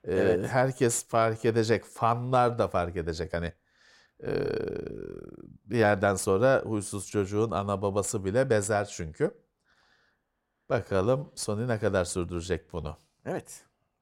evet. herkes fark edecek, fanlar da fark edecek hani bir yerden sonra huysuz çocuğun ana babası bile bezer çünkü. Bakalım Sony ne kadar sürdürecek bunu. Evet.